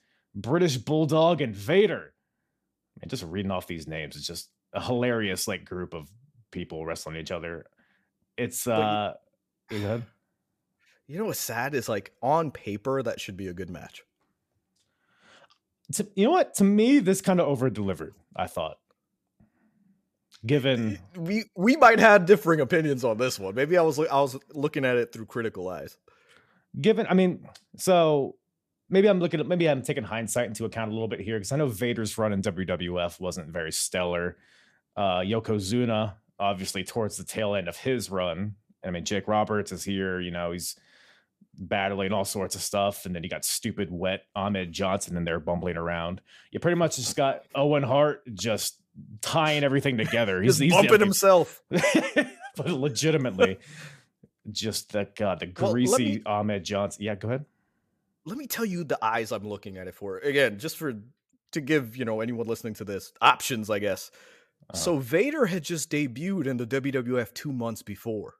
british bulldog and vader and just reading off these names it's just a hilarious like group of people wrestling each other it's uh you. you know what's sad is like on paper that should be a good match you know what? To me, this kind of over-delivered, I thought, given we we might have differing opinions on this one. Maybe I was I was looking at it through critical eyes given. I mean, so maybe I'm looking at maybe I'm taking hindsight into account a little bit here because I know Vader's run in WWF wasn't very stellar. Uh, Yoko Zuna, obviously towards the tail end of his run. I mean, Jake Roberts is here. You know, he's. Battling all sorts of stuff, and then you got stupid wet Ahmed Johnson, and they're bumbling around. You pretty much just got Owen Hart just tying everything together. He's, he's bumping he's, himself, but legitimately, just that God, the well, greasy me, Ahmed Johnson. Yeah, go ahead. Let me tell you the eyes I'm looking at it for again, just for to give you know anyone listening to this options, I guess. Uh, so Vader had just debuted in the WWF two months before,